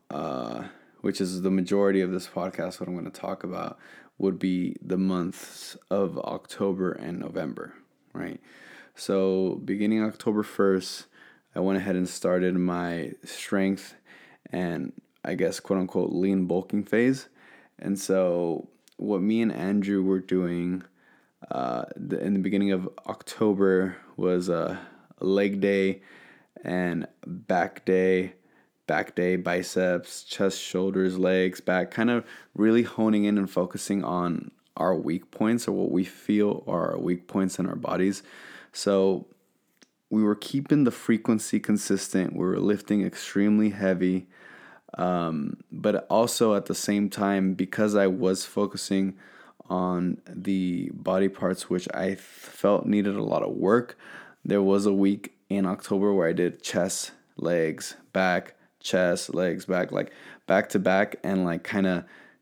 uh, which is the majority of this podcast, what I'm going to talk about would be the months of October and November, right? So, beginning October 1st, I went ahead and started my strength and I guess quote unquote lean bulking phase. And so, what me and Andrew were doing uh, in the beginning of October was a leg day and back day back day biceps chest shoulders legs back kind of really honing in and focusing on our weak points or what we feel are our weak points in our bodies so we were keeping the frequency consistent we were lifting extremely heavy um, but also at the same time because i was focusing on the body parts which i felt needed a lot of work there was a week in october where i did chest legs back chest legs back like back to back and like kind of